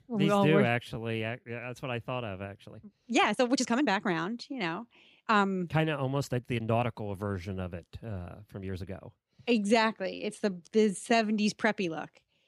These we all were actually ac- yeah, that's what i thought of actually yeah so which is coming back around you know um, kind of almost like the, the nautical version of it uh, from years ago exactly it's the, the 70s preppy look